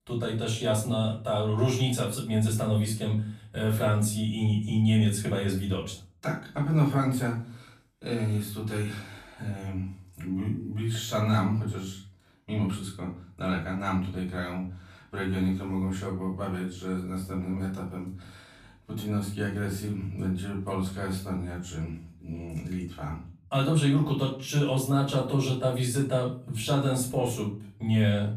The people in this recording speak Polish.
Tutaj też jasna ta różnica między stanowiskiem Francji i, i Niemiec chyba jest widoczna. Tak, na pewno Francja jest tutaj bliższa nam, chociaż mimo wszystko daleka, nam tutaj krają w regionie, które mogą się obawiać, że następnym etapem putinowskiej agresji będzie Polska, Estonia czy Litwa. Ale dobrze, Jurku, to czy oznacza to, że ta wizyta w żaden sposób nie